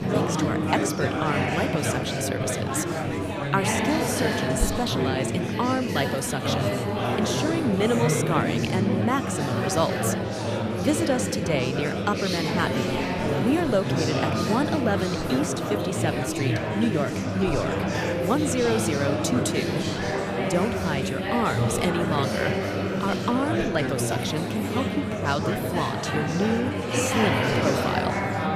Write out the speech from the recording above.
thanks to our expert arm liposuction services. Our skilled surgeons specialize in arm liposuction, ensuring minimal scarring and maximum results. Visit us today near Upper Manhattan. We are located at 111 East 57th Street, New York, New York, 10022. Don't hide your arms any longer. Our arm liposuction can help you proudly flaunt your new, slimmer profile